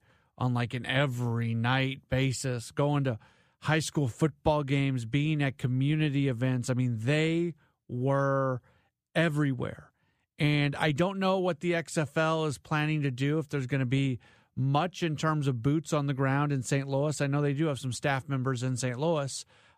on like an every night basis, going to high school football games, being at community events. I mean, they were everywhere. And I don't know what the XFL is planning to do. If there's going to be much in terms of boots on the ground in St. Louis, I know they do have some staff members in St. Louis,